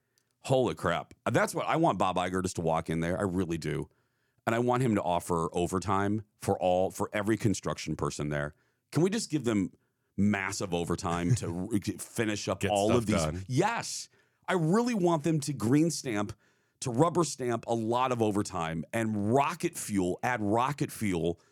Holy crap! That's what I want. Bob Iger just to walk in there. I really do, and I want him to offer overtime for all for every construction person there. Can we just give them massive overtime to finish up Get all stuff of these? Done. Yes. I really want them to green stamp, to rubber stamp a lot of overtime and rocket fuel, add rocket fuel